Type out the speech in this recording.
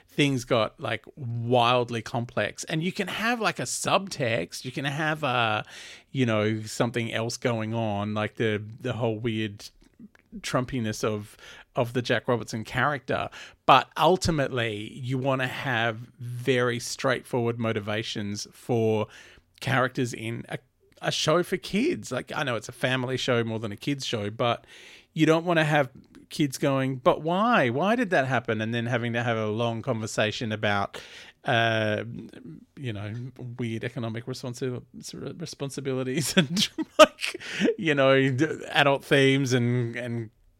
things got like wildly complex and you can have like a subtext you can have a uh, you know something else going on like the the whole weird Trumpiness of, of the Jack Robertson character. But ultimately, you want to have very straightforward motivations for characters in a a show for kids, like I know it's a family show more than a kids show, but you don't want to have kids going. But why? Why did that happen? And then having to have a long conversation about, uh, you know, weird economic responsi- responsibilities and like you know adult themes and and